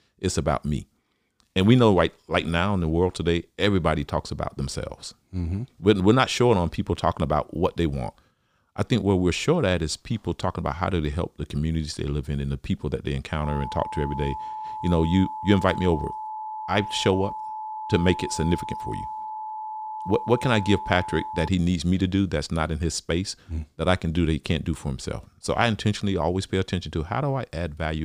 it's about me. And we know right, right like now in the world today, everybody talks about themselves. Mm-hmm. We're, we're not short on people talking about what they want. I think where we're short at is people talking about how do they help the communities they live in and the people that they encounter and talk to every day. You know, you you invite me over, I show up to make it significant for you. What what can I give Patrick that he needs me to do that's not in his space that I can do that he can't do for himself? So I intentionally always pay attention to how do I add